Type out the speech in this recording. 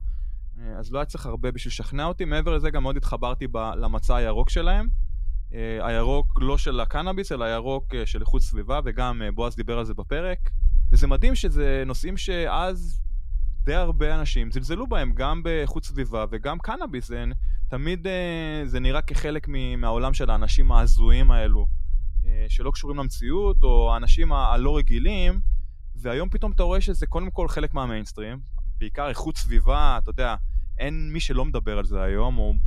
אז לא היה צריך הרבה בשביל לשכנע אותי. מעבר לזה גם מאוד התחברתי למצע הירוק שלהם. הירוק לא של הקנאביס, אלא הירוק של איכות סביבה, וגם בועז דיבר על זה בפרק. וזה מדהים שזה נושאים שאז... די הרבה אנשים זלזלו בהם גם באיכות סביבה וגם קנאביס, תמיד זה נראה כחלק מהעולם של האנשים ההזויים האלו שלא קשורים למציאות או האנשים הלא רגילים והיום פתאום אתה רואה שזה קודם כל חלק מהמיינסטרים, בעיקר איכות סביבה, אתה יודע, אין מי שלא מדבר על זה היום או